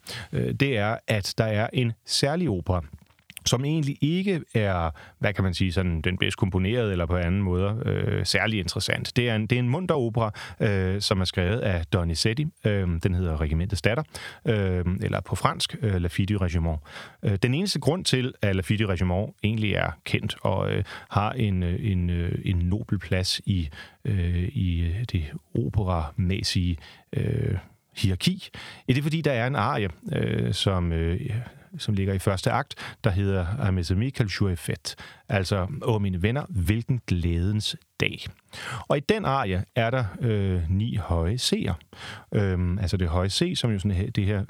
det er, at der er en særlig opera som egentlig ikke er, hvad kan man sige, sådan den bedst komponeret eller på anden måde øh, særlig interessant. Det er en, det er munter opera, øh, som er skrevet af Donizetti. Øh, den hedder Regimentet Statter øh, eller på fransk øh, La Regiment. Øh, den eneste grund til at La Regiment egentlig er kendt og øh, har en, en, øh, en nobel plads i, øh, i det operamæssige øh, hierarki er det fordi der er en arie, øh, som øh, som ligger i første akt, der hedder Amisemi altså Over mine venner, hvilken glædens dag. Og i den arie er der øh, ni høje C'er. Øh, altså det høje C, som jo sådan her, det her